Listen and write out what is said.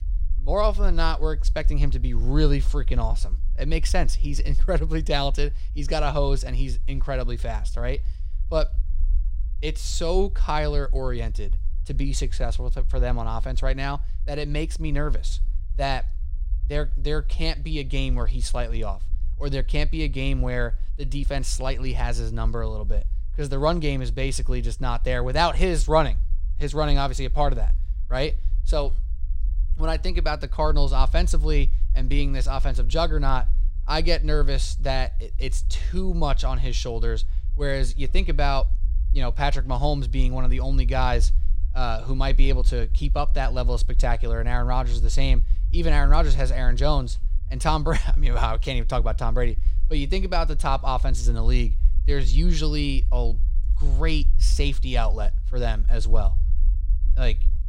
More often than not, we're expecting him to be really freaking awesome. It makes sense. He's incredibly talented, he's got a hose, and he's incredibly fast, right? But it's so Kyler oriented to be successful for them on offense right now that it makes me nervous that there, there can't be a game where he's slightly off, or there can't be a game where the defense slightly has his number a little bit because the run game is basically just not there without his running. His running, obviously, a part of that, right? So when I think about the Cardinals offensively and being this offensive juggernaut, I get nervous that it's too much on his shoulders. Whereas you think about, you know, Patrick Mahomes being one of the only guys uh, who might be able to keep up that level of spectacular, and Aaron Rodgers is the same. Even Aaron Rodgers has Aaron Jones and Tom. Bra- I mean, wow, I can't even talk about Tom Brady. But you think about the top offenses in the league. There's usually a great safety outlet for them as well. Like,